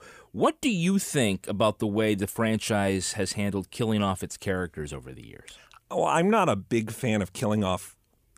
what do you think about the way the franchise has handled killing off its characters over the years? Well, oh, I'm not a big fan of killing off